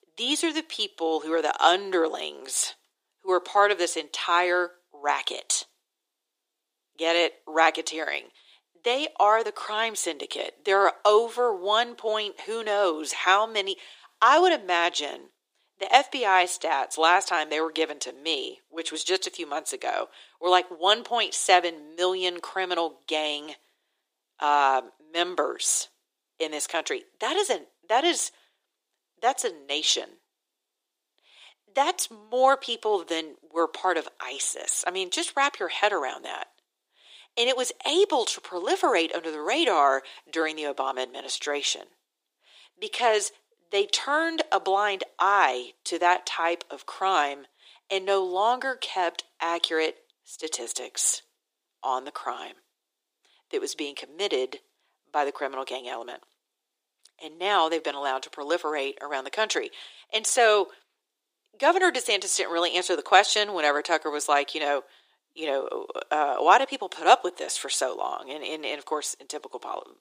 these are the people who are the underlings who are part of this entire racket. Get it? Racketeering. They are the crime syndicate. There are over one point, who knows how many? I would imagine the fbi stats last time they were given to me which was just a few months ago were like 1.7 million criminal gang uh, members in this country that isn't that is that's a nation that's more people than were part of isis i mean just wrap your head around that and it was able to proliferate under the radar during the obama administration because they turned a blind eye to that type of crime, and no longer kept accurate statistics on the crime that was being committed by the criminal gang element. And now they've been allowed to proliferate around the country. And so Governor DeSantis didn't really answer the question. Whenever Tucker was like, "You know, you know, uh, why do people put up with this for so long?" And, and, and of course, in typical